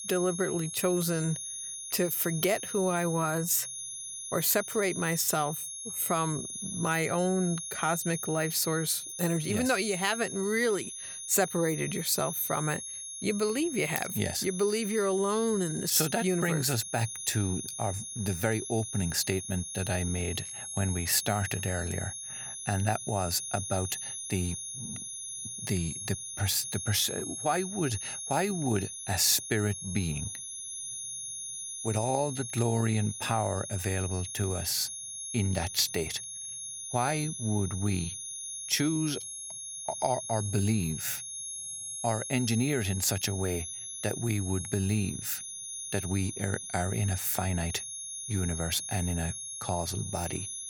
deliberately chosen to forget who i was or separate myself from my own cosmic life source energy even yes. though you haven't really separated yourself from it you believe you have yes you believe you're alone in this so that universe. brings us back to our, the very opening statement that i made when we started earlier and that was about the the, the, the why, would, why would a spirit being, with all the glory and power available to us in that state, why would we choose or, or believe or engineer it in such a way that we would believe that we are, are in a finite universe and in a causal body?